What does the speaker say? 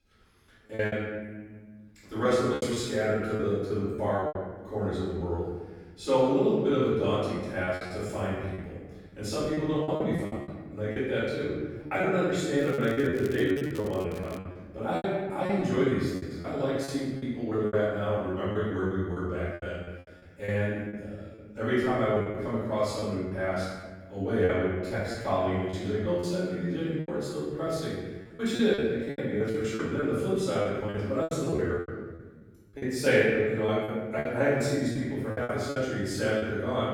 and. The rest of us are scattered to the to the far corners of the world. So, a little bit of a daunting task to find people. And some people don't want to be found. And I get that too. I don't understand it. I mean, I get it that they don't want to come, but I, I enjoy these things. I like seeing people where they're at now and remembering where we were back then. And uh, every time I would come across someone who'd passed away, I would text Colleen and she's like, Don't send me these anymore. It's still depressing, which it is. It can be, that's for sure. But then the flip side of the coin is, but I'm still here. Hate to say it, but you know I, I I haven't seen these people for half a century. It's sad that they're gone.